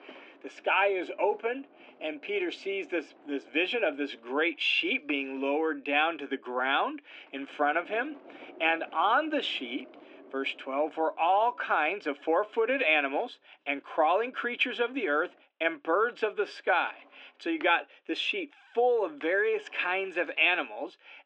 the sky is opened, and Peter sees this, this vision of this great sheet being lowered down to the ground in front of him. And on the sheet, Verse 12, for all kinds of four footed animals and crawling creatures of the earth and birds of the sky. So you got the sheep full of various kinds of animals,